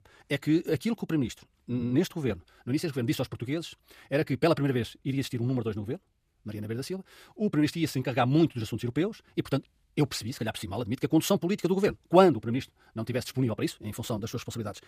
é que aquilo que o Primeiro-Ministro, n- neste governo, no início, esse governo disse aos portugueses era que, pela primeira vez, iria existir um número dois no governo, Mariana Beira da Silva, o Primeiro-Ministro ia se encarregar muito dos assuntos europeus e, portanto, eu percebi, se calhar por mal, admito, que a condução política do governo, quando o Primeiro-Ministro não estivesse disponível para isso, em função das suas responsabilidades